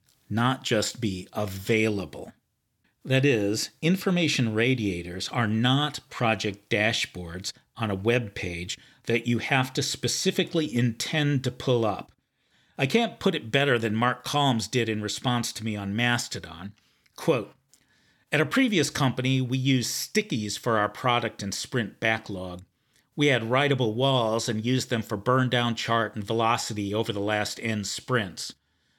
not just be available. That is, information radiators are not project dashboards on a web page that you have to specifically intend to pull up. I can't put it better than Mark Colms did in response to me on Mastodon. Quote, at a previous company we used stickies for our product and sprint backlog we had writable walls and used them for burn down chart and velocity over the last n sprints.